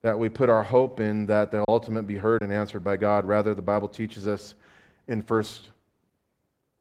that we put our hope in, that they'll ultimately be heard and answered by God. Rather, the Bible teaches us in First